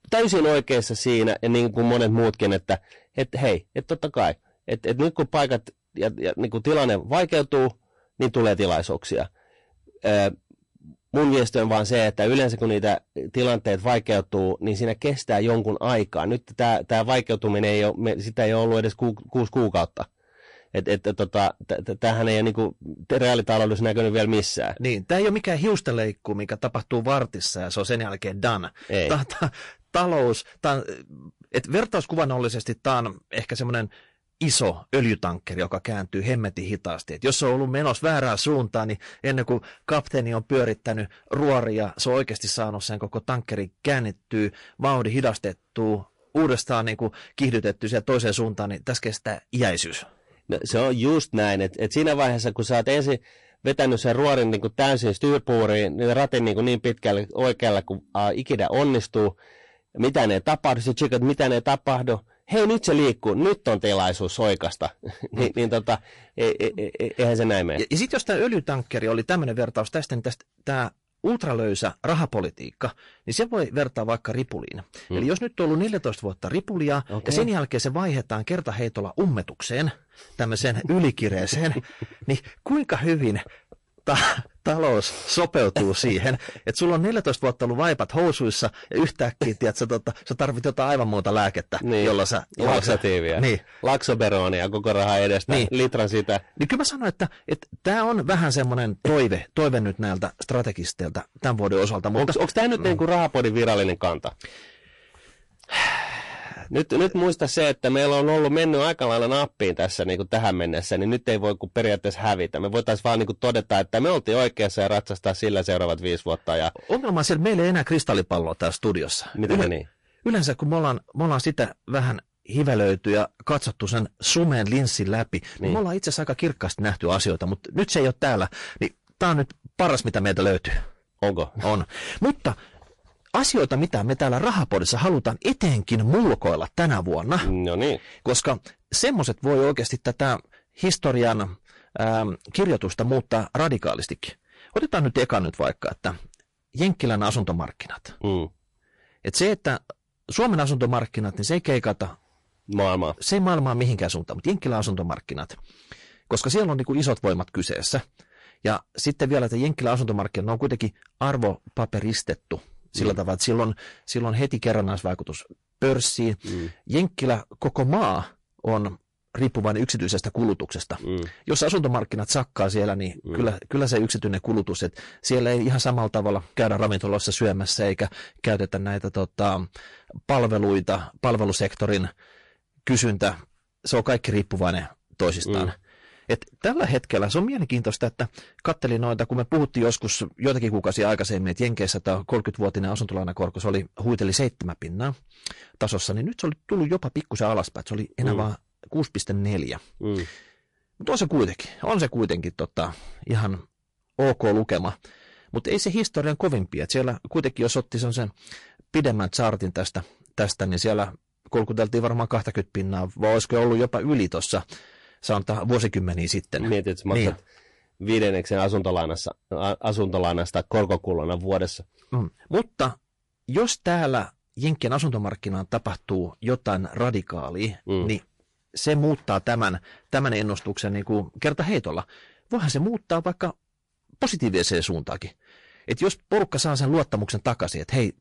täysin oikeassa siinä ja niin kuin monet muutkin, että et, hei, että totta kai, että et, nyt kun paikat ja, ja niin kun tilanne vaikeutuu, niin tulee tilaisuuksia. Mun viesti on vaan se, että yleensä kun niitä tilanteet vaikeutuu, niin siinä kestää jonkun aikaa. Nyt tämä, tämä vaikeutuminen ei ole, sitä ei ole ollut edes ku, kuusi kuukautta. tähän et, et, tota, ei ole niin reaalitaloudessa näkynyt vielä missään. Niin, tämä ei ole mikään hiusteleikku, mikä tapahtuu vartissa, ja se on sen jälkeen done. Ei. Tätä, tätä, talous, tät, et vertauskuvanollisesti tämä on ehkä semmoinen, iso öljytankeri, joka kääntyy hemmeti hitaasti. Et jos se on ollut menossa väärään suuntaan, niin ennen kuin kapteeni on pyörittänyt ruoria, se on oikeasti saanut sen koko tankkerin käännettyä, vauhdin hidastettua, uudestaan niin kiihdytettyä siihen toiseen suuntaan, niin tässä kestää no, se on just näin, et, et siinä vaiheessa, kun sä oot ensin vetänyt sen ruorin niin täysin styrpuuriin, niin ratin niin, pitkällä oikealla, kuin niin oikealle, kun, aa, ikinä onnistuu, mitä ne tapahtuu, sitten mitä ne tapahtuu, Hei nyt se liikkuu, nyt on tilaisuus soikasta mm. niin, niin tota, eihän se näin ja mene. Ja sitten jos tämä öljytankkeri oli tämmöinen vertaus tästä, niin tämä ultralöysä rahapolitiikka, niin se voi vertaa vaikka ripuliin. Mm. Eli jos nyt on ollut 14 vuotta ripulia okay. ja sen jälkeen se vaihdetaan kertaheitolla ummetukseen tämmöiseen ylikireeseen, niin kuinka hyvin... Tää talous sopeutuu siihen, että sulla on 14 vuotta ollut vaipat housuissa ja yhtäkkiä tiedät, että tota, jotain aivan muuta lääkettä, niin. jolla sä... Jollo Laksatiiviä, niin. laksoberoonia koko raha edestä, niin. litran sitä. Niin kyllä mä sanoin, että tämä on vähän sellainen toive, toive, nyt näiltä strategisteilta tämän vuoden osalta. Onko tämä nyt mm. niin kuin rahapodin virallinen kanta? Nyt, nyt muista se, että meillä on ollut mennyt aika lailla nappiin tässä niin kuin tähän mennessä, niin nyt ei voi kuin periaatteessa hävitä. Me voitaisiin vaan niin kuin todeta, että me oltiin oikeassa ja ratsastaa sillä seuraavat viisi vuotta. Ja... Ongelma on että meillä ei enää kristallipalloa tässä studiossa. Miten Yle, niin? Yleensä, kun me ollaan, me ollaan sitä vähän hivälöity ja katsottu sen sumeen linssin läpi, niin. niin me ollaan itse asiassa aika kirkkaasti nähty asioita, mutta nyt se ei ole täällä. Niin Tämä on nyt paras, mitä meitä löytyy. Onko? on, mutta... Asioita, mitä me täällä Rahapodissa halutaan etenkin mulkoilla tänä vuonna. Noniin. Koska semmoset voi oikeasti tätä historian ä, kirjoitusta muuttaa radikaalistikin. Otetaan nyt ekan nyt vaikka, että Jenkkilän asuntomarkkinat. Mm. Että se, että Suomen asuntomarkkinat, niin se ei keikata Maailmaa. Se ei maailmaa mihinkään suuntaan, mutta Jenkkilän asuntomarkkinat. Koska siellä on niin kuin isot voimat kyseessä. Ja sitten vielä, että Jenkkilän asuntomarkkinat on kuitenkin arvopaperistettu. Sillä mm. tavalla, että silloin on heti kerrannaisvaikutus pörssiin. Mm. Jenkkilä koko maa on riippuvainen yksityisestä kulutuksesta. Mm. Jos asuntomarkkinat sakkaa siellä, niin mm. kyllä, kyllä se yksityinen kulutus, että siellä ei ihan samalla tavalla käydä ravintoloissa syömässä, eikä käytetä näitä tota, palveluita, palvelusektorin kysyntä. Se on kaikki riippuvainen toisistaan. Mm. Et tällä hetkellä se on mielenkiintoista, että kattelin noita, kun me puhuttiin joskus joitakin kuukausia aikaisemmin, että Jenkeissä 130 30-vuotinen asuntolainakorko, se oli huiteli seitsemän pinnaa tasossa, niin nyt se oli tullut jopa pikkusen alaspäin, että se oli enää mm. vain 6,4. Mm. Mutta on se kuitenkin, on se kuitenkin tota, ihan ok lukema, mutta ei se historian kovimpia. Et siellä kuitenkin, jos otti sen pidemmän chartin tästä, tästä, niin siellä kolkuteltiin varmaan 20 pinnaa, vai olisiko ollut jopa yli tuossa saan vuosikymmeniä sitten. Mietit, että maksat niin viidenneksen asuntolainasta, asuntolainasta korkokulona vuodessa. Mm. Mutta jos täällä Jenkkien asuntomarkkinaan tapahtuu jotain radikaalia, mm. niin se muuttaa tämän, tämän ennustuksen niin kuin kerta heitolla. Voihan se muuttaa vaikka positiiviseen suuntaakin. Jos porukka saa sen luottamuksen takaisin, että hei,